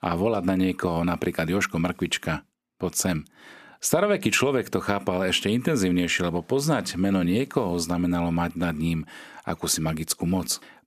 a volať na niekoho napríklad Joško Mrkvička, pod sem. Staroveký človek to chápal ešte intenzívnejšie, lebo poznať meno niekoho znamenalo mať nad ním akúsi magickú moc.